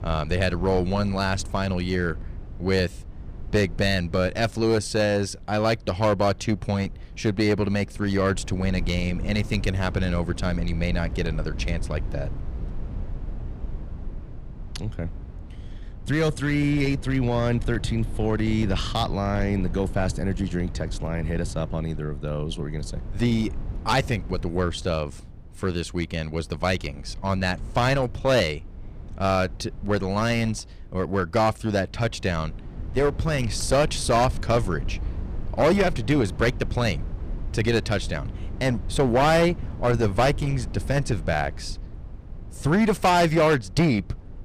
they had to roll one last final year with. Big Ben, but F. Lewis says, I like the Harbaugh two point, should be able to make three yards to win a game. Anything can happen in overtime, and you may not get another chance like that. Okay. 303, 831, 1340, the hotline, the go fast energy drink text line. Hit us up on either of those. What were you gonna say? The I think what the worst of for this weekend was the Vikings on that final play, uh to, where the Lions or where Goff threw that touchdown. They were playing such soft coverage. All you have to do is break the plane to get a touchdown. And so, why are the Vikings' defensive backs three to five yards deep